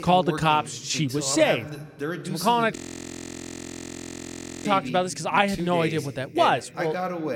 called the cops, she was saved. So, McCall and I talked about this because I had no idea what that was. Well, uh,